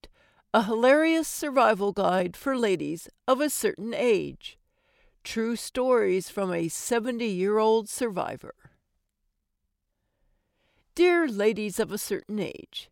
a hilarious survival guide for ladies of a certain age. True stories from a 70 year old survivor. Dear ladies of a certain age,